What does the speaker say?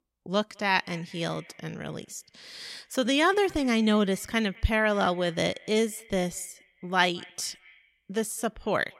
looked at and healed and released. So the other thing I noticed kind of parallel with it is this light, this